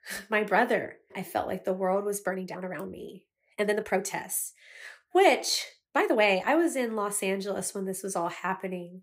my brother. I felt like the world was burning down around me, and then the protests. Which, by the way, I was in Los Angeles when this was all happening.